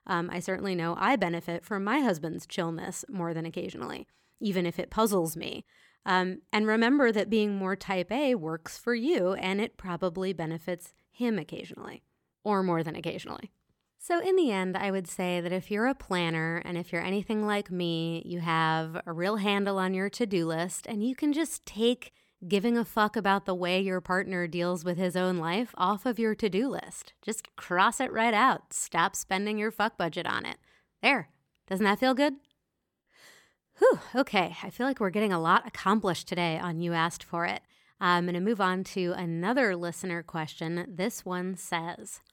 um, I certainly know I benefit from my husband's chillness more than occasionally, even if it puzzles me. Um, and remember that being more type A works for you and it probably benefits him occasionally or more than occasionally. So, in the end, I would say that if you're a planner and if you're anything like me, you have a real handle on your to do list and you can just take Giving a fuck about the way your partner deals with his own life off of your to do list. Just cross it right out. Stop spending your fuck budget on it. There. Doesn't that feel good? Whew. Okay. I feel like we're getting a lot accomplished today on You Asked for It. I'm going to move on to another listener question. This one says